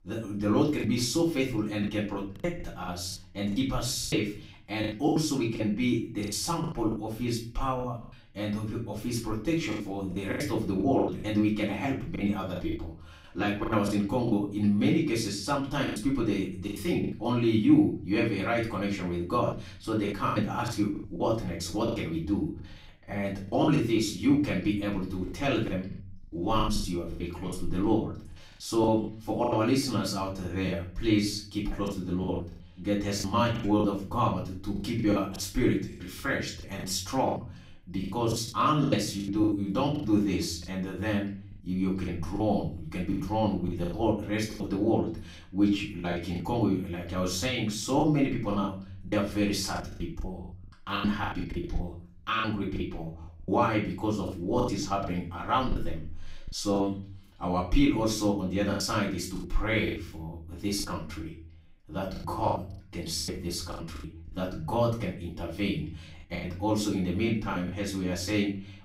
the lord can be so faithful and can protect us and keep us safe and also we can be the sample of his power and of his protection for the rest of the world and we can help many other people like when i was in congo in many cases sometimes people they, they think only you you have a right connection with god so they come and ask you what next what can we do and only this you can be able to tell them once you are very close to the lord so for all our listeners out there please keep close to the lord get as much word of god to keep your spirit refreshed and strong because unless you do you don't do this and then you, you can drawn you can be drawn with the whole rest of the world which like in congo like i was saying so many people now they are very sad people unhappy people Angry people. Why? Because of what is happening around them. So, our appeal also on the other side is to pray for this country, that God can save this country, that God can intervene. And also, in the meantime, as we are saying,